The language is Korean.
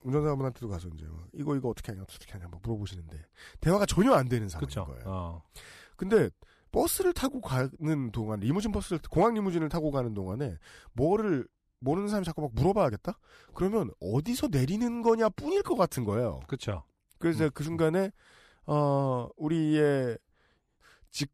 운전사분한테도 가서 이제, 이거, 이거 어떻게 하냐, 어떻게 하냐, 막 물어보시는데, 대화가 전혀 안 되는 그쵸. 상황인 거예요. 어. 근데, 버스를 타고 가는 동안, 리무진 버스를, 공항 리무진을 타고 가는 동안에, 뭐를, 모르는 사람이 자꾸 막 물어봐야겠다? 그러면, 어디서 내리는 거냐 뿐일 것 같은 거예요. 그죠 그래서 음. 그 순간에, 어, 우리의,